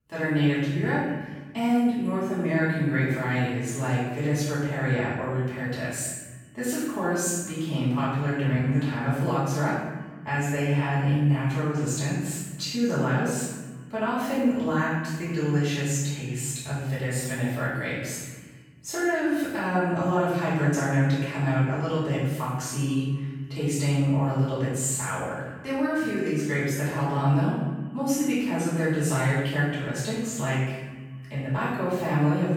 that are native to europe and north american grape varieties like vitis riparia or rupertis this of course became popular during the time of phylloxera as they had a natural resistance to the louse but often lacked the delicious taste of vitis vinifera grapes Sort of um, a lot of hybrids are known to come out a little bit foxy tasting or a little bit sour. There were a few of these grapes that held on though, mostly because of their desired characteristics, like in the Baco family, of